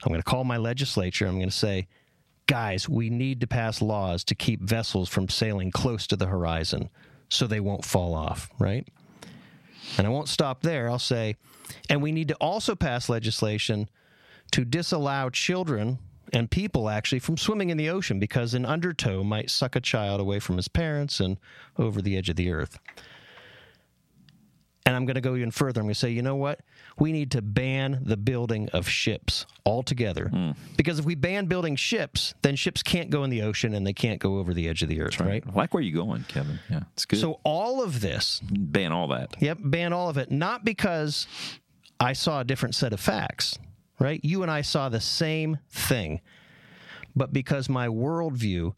I'm going to call my legislature. I'm going to say, guys, we need to pass laws to keep vessels from sailing close to the horizon so they won't fall off, right? And I won't stop there. I'll say, and we need to also pass legislation to disallow children and people actually from swimming in the ocean because an undertow might suck a child away from his parents and over the edge of the earth. and i'm going to go even further i'm going to say you know what we need to ban the building of ships altogether mm. because if we ban building ships then ships can't go in the ocean and they can't go over the edge of the earth That's right, right? I like where you're going kevin yeah it's good so all of this ban all that yep ban all of it not because. I saw a different set of facts, right? You and I saw the same thing, but because my worldview